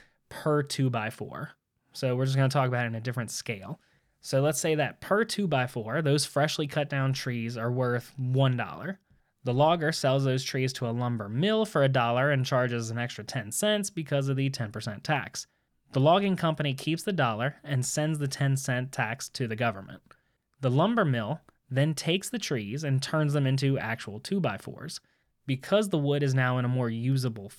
per two by four. So, we're just gonna talk about it in a different scale. So, let's say that per two by four, those freshly cut down trees are worth $1. The logger sells those trees to a lumber mill for a dollar and charges an extra 10 cents because of the 10% tax. The logging company keeps the dollar and sends the 10 cent tax to the government. The lumber mill then takes the trees and turns them into actual two by fours. Because the wood is now in a more usable